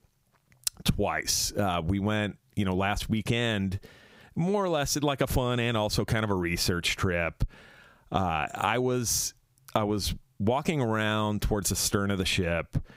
twice. Uh, we went, you know, last weekend more or less like a fun and also kind of a research trip. Uh I was I was Walking around towards the stern of the ship